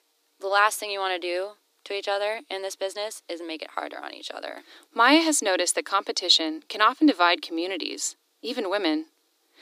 the last thing you want to do to each other in this business is make it harder on each other. Maya has noticed that competition can often divide communities, even women.